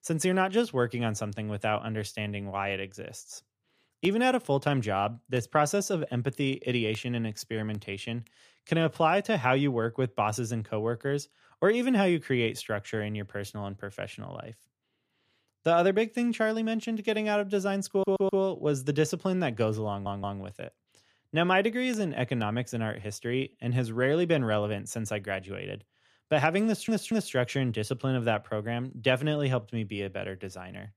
since you're not just working on something without understanding why it exists. Even at a full time job, this process of empathy, ideation, and experimentation can apply to how you work with bosses and coworkers, or even how you create structure in your personal and professional life. The other big thing Charlie mentioned getting out of design school was the discipline that goes along with it. Now, my degree is in economics and art history and has rarely been relevant since I graduated, but having the structure and discipline of that program definitely helped me be a better designer.